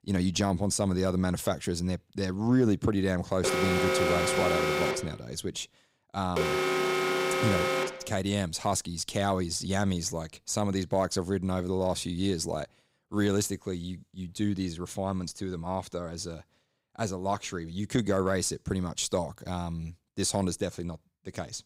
you know you jump on some of the other manufacturers and they're they're really pretty damn close to being good to race right out of the box nowadays which um you know kdms huskies cowies yammies like some of these bikes i've ridden over the last few years like realistically you you do these refinements to them after as a as a luxury you could go race it pretty much stock um this honda's definitely not the case